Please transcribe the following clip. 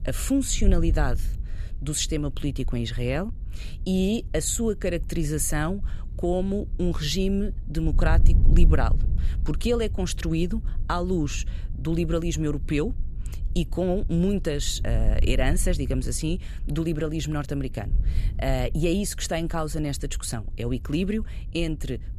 a funcionalidade. Do sistema político em Israel e a sua caracterização como um regime democrático liberal, porque ele é construído à luz do liberalismo europeu e com muitas uh, heranças, digamos assim, do liberalismo norte-americano. Uh, e é isso que está em causa nesta discussão: é o equilíbrio entre